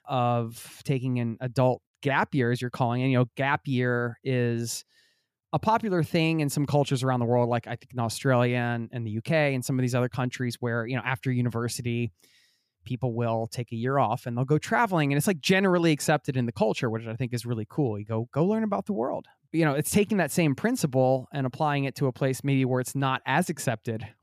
of taking an adult gap year, as you're calling it. You know, gap year is, a popular thing in some cultures around the world, like I think in Australia and, and the UK and some of these other countries where, you know, after university, people will take a year off and they'll go traveling. And it's like generally accepted in the culture, which I think is really cool. You go, go learn about the world. But, you know, it's taking that same principle and applying it to a place maybe where it's not as accepted,